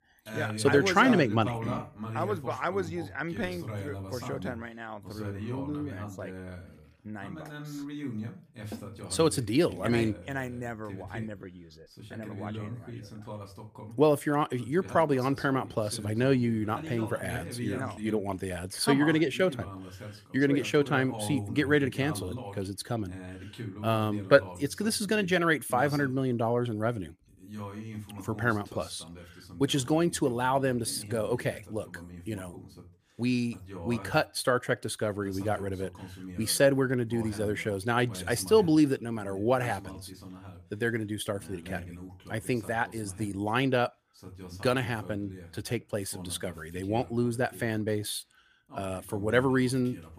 yeah so they're was, trying uh, to make money i was i was using i'm paying through, for showtime right now through hulu and it's like nine bucks so it's a deal i and mean I, and i never i never use it i never watch anything on showtime well if you're on you're probably on paramount plus if i know you you're not paying for ads you're no. you don't want the ads Come so you're going to get showtime you're so going to get Showtime. See, get ready to cancel it because it's coming. Um, but it's this is going to generate five hundred million dollars in revenue for Paramount Plus, which is going to allow them to go. Okay, look, you know, we we cut Star Trek Discovery. We got rid of it. We said we're going to do these other shows. Now, I d- I still believe that no matter what happens, that they're going to do Starfleet Academy. I think that is the lined up, gonna happen to take place of Discovery. They won't lose that fan base uh, for whatever reason.